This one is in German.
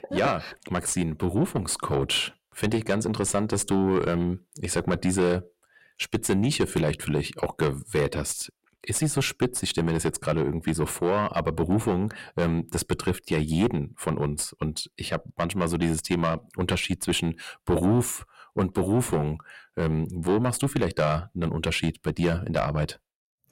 Ja, Maxine, Berufungscoach. Finde ich ganz interessant, dass du, ich sag mal, diese spitze Nische vielleicht, vielleicht auch gewählt hast. Ist sie so spitz? Ich stelle mir das jetzt gerade irgendwie so vor, aber Berufung, das betrifft ja jeden von uns. Und ich habe manchmal so dieses Thema Unterschied zwischen Beruf und Berufung. Wo machst du vielleicht da einen Unterschied bei dir in der Arbeit?